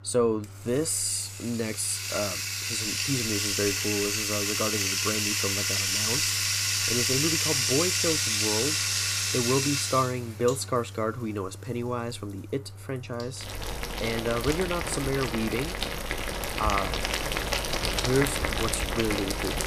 So this next uh, piece of, piece of news is very cool. This is uh, regarding a brand new film that got announced. It is a movie called Boy Kills World. It will be starring Bill Skarsgard, who we know as Pennywise from the It franchise, and uh, Ready or Not, Samara Weaving. Um, and here's what's really, really cool